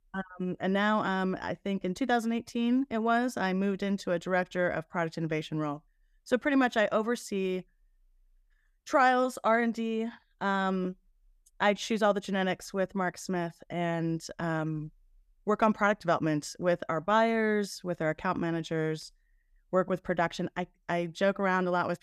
um, and now um, i think in 2018 it was i moved into a director of product innovation role so pretty much i oversee trials r&d um, i choose all the genetics with mark smith and um, work on product development with our buyers with our account managers work with production I, I joke around a lot with